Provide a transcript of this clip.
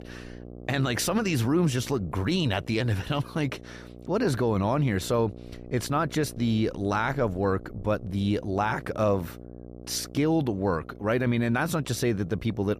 And like some of these rooms just look green at the end of it. I'm like, what is going on here? So it's not just the lack of work, but the lack of skilled work right i mean and that's not to say that the people that